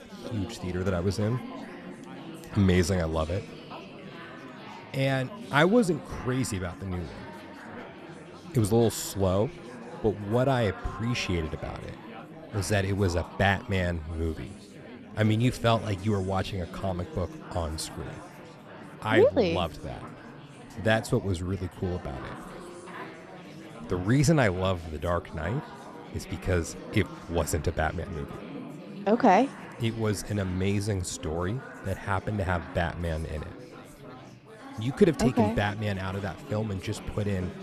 huge theater that I was in amazing i love it and i wasn't crazy about the new one it was a little slow but what i appreciated about it was that it was a batman movie i mean you felt like you were watching a comic book on screen i really? loved that that's what was really cool about it the reason i love the dark knight is because it wasn't a batman movie okay it was an amazing story that happened to have Batman in it. You could have taken okay. Batman out of that film and just put in